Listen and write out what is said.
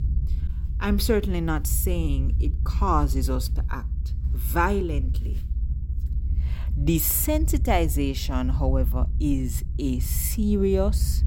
I'm certainly not saying it causes us to act violently. Desensitization, however, is a serious.